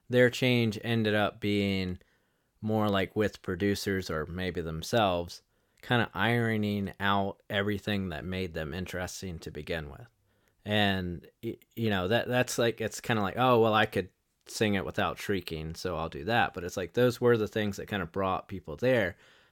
their change ended up being more like with producers or maybe themselves, kind of ironing out everything that made them interesting to begin with. And you know that that's like it's kind of like oh well I could sing it without shrieking so I'll do that but it's like those were the things that kind of brought people there